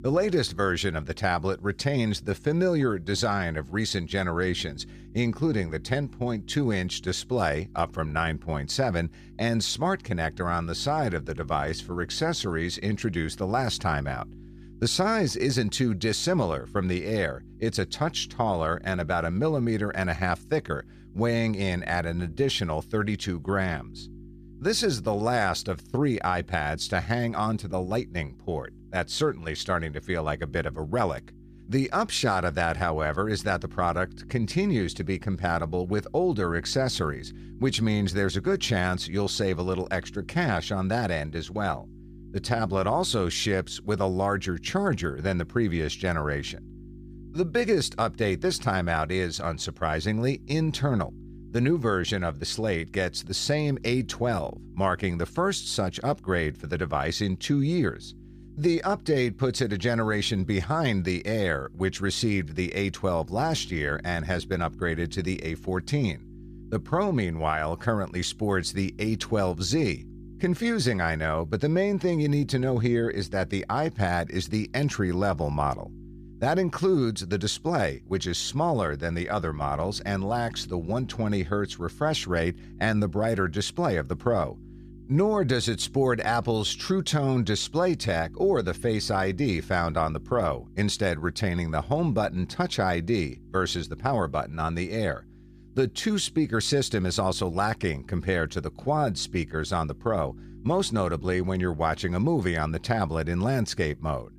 The latest version of the tablet retains the familiar design of recent generations, including the 10.2 inch display, up from 9.7, and smart connector on the side of the device for accessories introduced the last time out. The size isn't too dissimilar from the air. It's a touch taller and about a millimeter and a half thicker, weighing in at an additional 32 grams. This is the last of three iPads to hang onto the Lightning port. That's certainly starting to feel like a bit of a relic. The upshot of that, however, is that the product continues to be compatible with older accessories, which means there's a good chance you'll save a little extra cash on that end as well. The tablet also ships with a larger charger than the previous generation. The biggest update this time out is, unsurprisingly, internal. The new version of the Slate gets the same A12, marking the first such upgrade for the device in two years. The update puts it a generation behind the Air, which received the A12 last year and has been upgraded to the A14. The Pro, meanwhile, currently sports the A12Z. Confusing, I know, but the main thing you need to know here is that the iPad is the entry level model. That includes the display, which is smaller than the other models and lacks the 120Hz refresh rate and the brighter display of the Pro nor does it sport apple's truetone display tech or the face id found on the pro instead retaining the home button touch id versus the power button on the air the two speaker system is also lacking compared to the quad speakers on the pro most notably when you're watching a movie on the tablet in landscape mode